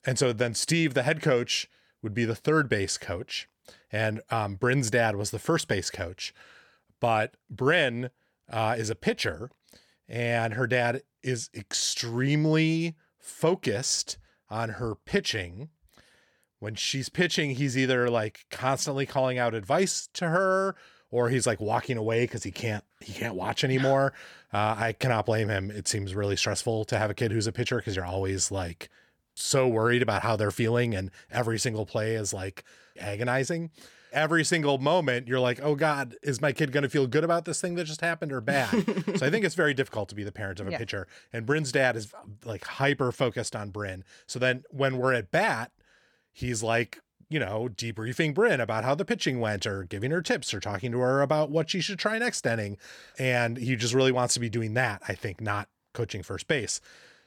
and so then Steve, the head coach, would be the third base coach, and um, Bryn's dad was the first base coach, but Bryn uh, is a pitcher, and her dad is extremely focused on her pitching when she's pitching he's either like constantly calling out advice to her or he's like walking away because he can't he can't watch anymore yeah. uh, i cannot blame him it seems really stressful to have a kid who's a pitcher because you're always like so worried about how they're feeling and every single play is like agonizing every single moment you're like oh god is my kid going to feel good about this thing that just happened or bad so i think it's very difficult to be the parent of a yeah. pitcher and bryn's dad is like hyper focused on bryn so then when we're at bat He's like, you know, debriefing Bryn about how the pitching went or giving her tips or talking to her about what she should try next inning. And he just really wants to be doing that, I think, not coaching first base.